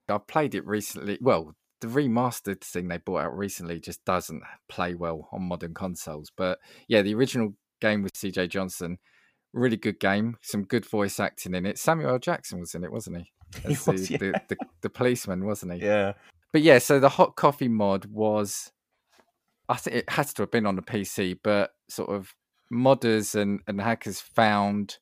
i played it recently well the remastered thing they brought out recently just doesn't play well on modern consoles but yeah the original game with CJ Johnson really good game some good voice acting in it Samuel L. Jackson was in it wasn't he, he the, was, yeah. the, the, the policeman wasn't he yeah but yeah so the hot coffee mod was i think it has to have been on the pc but sort of modders and and hackers found